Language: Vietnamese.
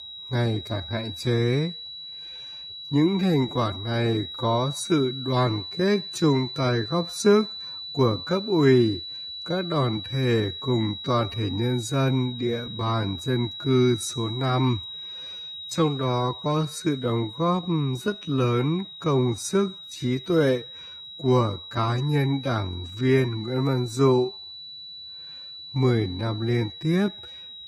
ngày càng hạn chế. Những thành quả này có sự đoàn kết chung tay góp sức của cấp ủy, các đoàn thể cùng toàn thể nhân dân địa bàn dân cư số 5, trong đó có sự đóng góp rất lớn công sức trí tuệ của cá nhân đảng viên Nguyễn Văn Dụ. 10 năm liên tiếp,